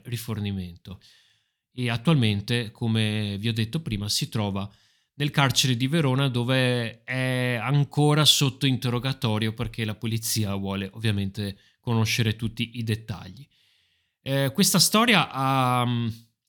rifornimento. E attualmente, come vi ho detto prima, si trova nel carcere di Verona dove è ancora sotto interrogatorio perché la polizia vuole ovviamente conoscere tutti i dettagli. Eh, questa storia ha